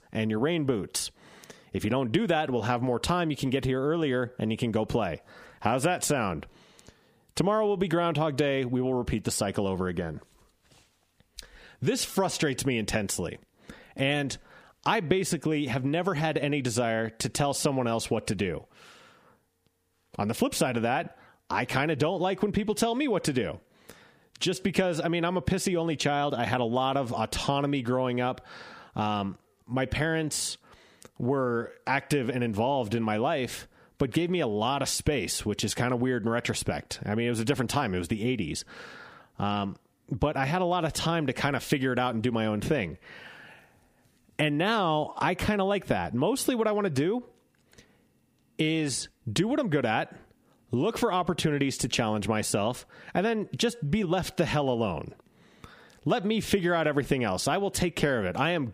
and your rain boots. If you don't do that, we'll have more time. You can get here earlier and you can go play. How's that sound? Tomorrow will be Groundhog Day. We will repeat the cycle over again. This frustrates me intensely. And I basically have never had any desire to tell someone else what to do. On the flip side of that, I kind of don't like when people tell me what to do. Just because, I mean, I'm a pissy only child, I had a lot of autonomy growing up. Um, my parents were active and involved in my life, but gave me a lot of space, which is kind of weird in retrospect. I mean, it was a different time, it was the 80s. Um, but I had a lot of time to kind of figure it out and do my own thing. And now I kind of like that. Mostly what I want to do is do what I'm good at, look for opportunities to challenge myself, and then just be left the hell alone. Let me figure out everything else. I will take care of it. I am